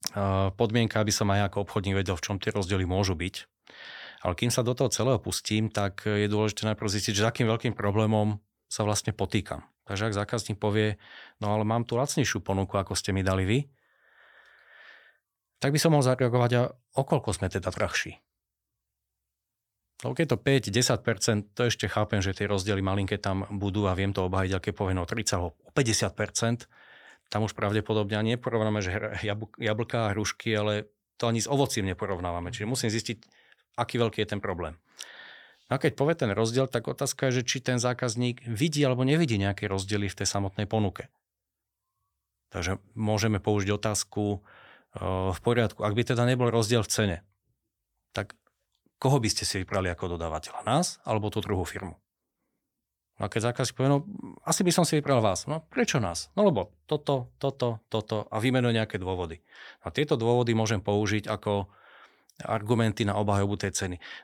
podmienka, aby sa aj ako obchodní vedel, v čom tie rozdiely môžu byť. Ale kým sa do toho celého pustím, tak je dôležité najprv zistiť, že akým veľkým problémom sa vlastne potýkam. Takže ak zákazník povie, no ale mám tu lacnejšiu ponuku, ako ste mi dali vy, tak by som mohol zareagovať, a o koľko sme teda drahší? No, keď to 5-10%, to ešte chápem, že tie rozdiely malinké tam budú a viem to obhajiť, aké poviem o no, 30 50%, tam už pravdepodobne neporovnáme, že jablka a hrušky, ale to ani s ovocím neporovnávame. Čiže musím zistiť, Aký veľký je ten problém? No a keď povie ten rozdiel, tak otázka je, že či ten zákazník vidí alebo nevidí nejaké rozdiely v tej samotnej ponuke. Takže môžeme použiť otázku e, v poriadku. Ak by teda nebol rozdiel v cene, tak koho by ste si vyprali ako dodávateľa? Nás alebo tú druhú firmu? No a keď zákazník povie, no asi by som si vybral vás. No prečo nás? No lebo toto, toto, toto a vymenujú nejaké dôvody. A tieto dôvody môžem použiť ako argumenty na obahovu tej ceny.